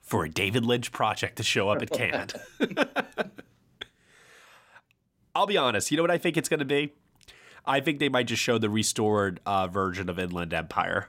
for a david lynch project to show up at cannes i'll be honest you know what i think it's going to be i think they might just show the restored uh, version of inland empire